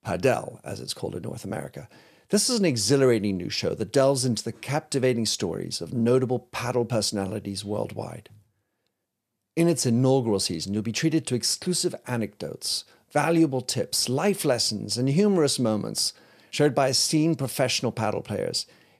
paddle as it's called in North America, this is an exhilarating new show that delves into the captivating stories of notable paddle personalities worldwide. In its inaugural season, you'll be treated to exclusive anecdotes, valuable tips, life lessons, and humorous moments shared by esteemed professional paddle players,